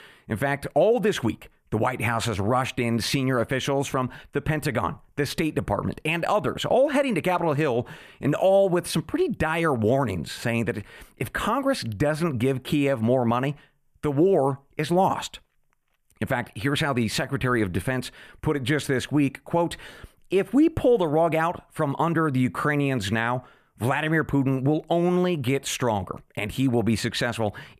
in fact, all this week, the white house has rushed in senior officials from the pentagon, the state department, and others, all heading to capitol hill and all with some pretty dire warnings saying that if congress doesn't give kiev more money, the war is lost. in fact, here's how the secretary of defense put it just this week. quote, if we pull the rug out from under the ukrainians now, Vladimir Putin will only get stronger and he will be successful